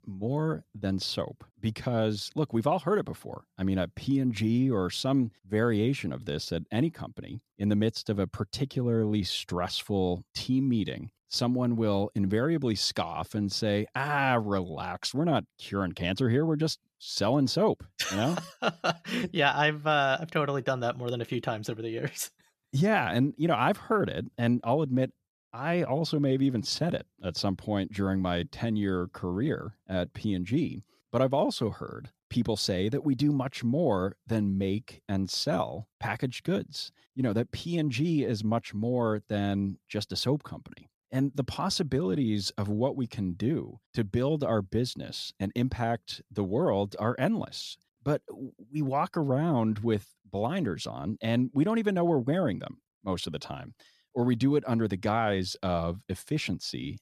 More Than Soap because, look, we've all heard it before. I mean, a PG or some variation of this at any company in the midst of a particularly stressful team meeting, someone will invariably scoff and say, ah, relax. We're not curing cancer here. We're just selling soap. You know? yeah. I've, uh, I've totally done that more than a few times over the years. Yeah, and you know, I've heard it and I'll admit I also may have even said it at some point during my 10-year career at P&G. But I've also heard people say that we do much more than make and sell packaged goods. You know, that P&G is much more than just a soap company. And the possibilities of what we can do to build our business and impact the world are endless. But we walk around with blinders on and we don't even know we're wearing them most of the time. Or we do it under the guise of efficiency